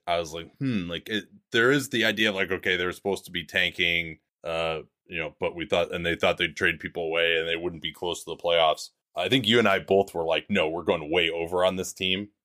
was like hmm like it, there is the idea of like okay they're supposed to be tanking uh you know but we thought and they thought they'd trade people away and they wouldn't be close to the playoffs I think you and I both were like, no, we're going way over on this team